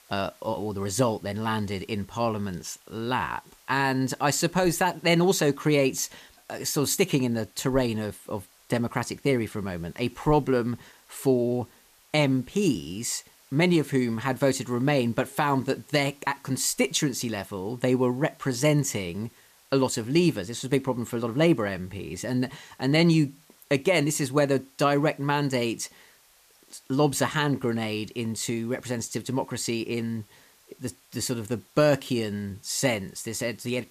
uh, or, or the result then landed in Parliament's lap. And I suppose that then also creates, a sort of sticking in the terrain of, of democratic theory for a moment, a problem for MPs, many of whom had voted Remain, but found that at constituency level they were representing a lot of levers. This was a big problem for a lot of Labour MPs. And, and then you, again, this is where the direct mandate. Lobs a hand grenade into representative democracy in the the sort of the Burkean sense. This is the Ed,